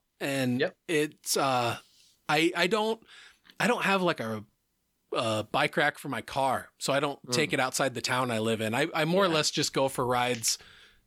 and yep. it's uh, I I don't I don't have like a, a bike rack for my car, so I don't mm. take it outside the town I live in. I, I more yeah. or less just go for rides